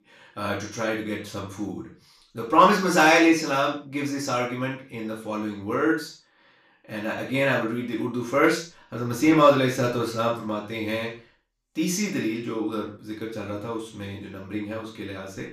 ٹو ٹرائی ٹو گیٹ سم فوڈ دا پرامس مساع علیہ السلام گوز دس آرگیومنٹ ان دا فالوئنگ ورڈس اینڈ اگین آئی ول ریڈ دی اردو فرسٹ حضرت مسیح محمود علیہ السلّات و اسلام فرماتے ہیں تیسری دلیل جو ادھر ذکر چل رہا تھا اس میں جو نمبرنگ ہے اس کے لحاظ سے